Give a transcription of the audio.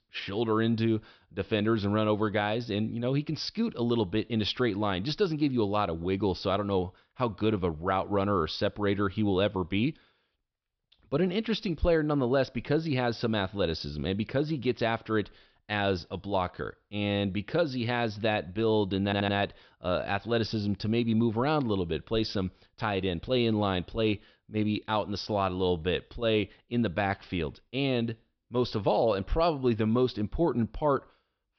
shoulder into defenders and run over guys. And, you know, he can scoot a little bit in a straight line. Just doesn't give you a lot of wiggle. So I don't know how good of a route runner or separator he will ever be. But an interesting player nonetheless because he has some athleticism and because he gets after it. As a blocker. And because he has that build and that uh, athleticism to maybe move around a little bit, play some tight end, play in line, play maybe out in the slot a little bit, play in the backfield. And most of all, and probably the most important part